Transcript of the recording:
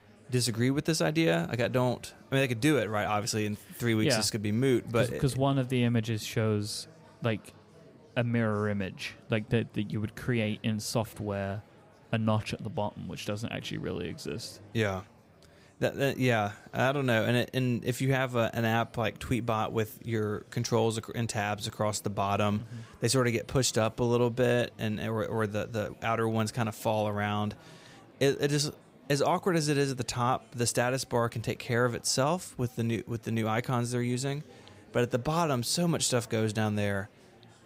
Disagree with this idea? Like I don't. I mean, they could do it, right? Obviously, in three weeks, yeah. this could be moot. But because one of the images shows like a mirror image, like that, that you would create in software, a notch at the bottom, which doesn't actually really exist. Yeah, that. that yeah, I don't know. And it, and if you have a, an app like Tweetbot with your controls ac- and tabs across the bottom, mm-hmm. they sort of get pushed up a little bit, and or, or the the outer ones kind of fall around. It, it just as awkward as it is at the top, the status bar can take care of itself with the new with the new icons they're using. But at the bottom, so much stuff goes down there.